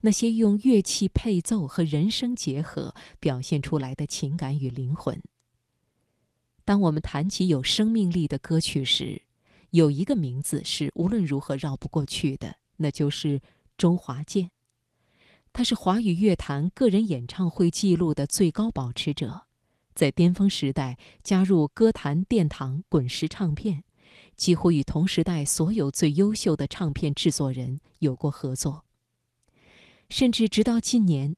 那些用乐器配奏和人声结合表现出来的情感与灵魂。当我们谈起有生命力的歌曲时，有一个名字是无论如何绕不过去的。那就是周华健，他是华语乐坛个人演唱会记录的最高保持者，在巅峰时代加入歌坛殿堂滚石唱片，几乎与同时代所有最优秀的唱片制作人有过合作，甚至直到近年